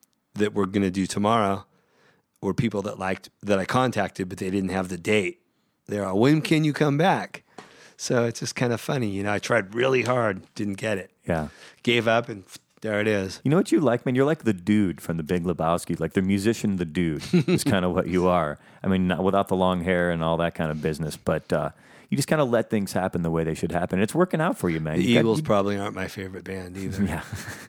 that we're going to do tomorrow were people that liked that I contacted, but they didn't have the date. They're like, When can you come back? So it's just kind of funny. You know, I tried really hard, didn't get it. Yeah. Gave up and. There it is. You know what you like, man? You're like the dude from the Big Lebowski. Like the musician, the dude, is kind of what you are. I mean, not without the long hair and all that kind of business, but uh, you just kind of let things happen the way they should happen. And it's working out for you, man. The you Eagles got, you... probably aren't my favorite band either. Yeah.